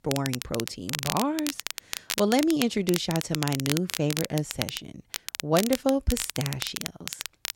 boring protein bars? Well, let me introduce y'all to my new favorite obsession wonderful pistachios.